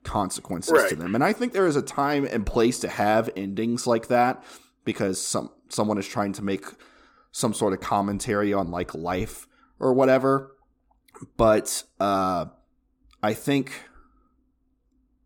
consequences right. to them and i think there is a time and place to have endings like that because some someone is trying to make some sort of commentary on like life or whatever but uh, i think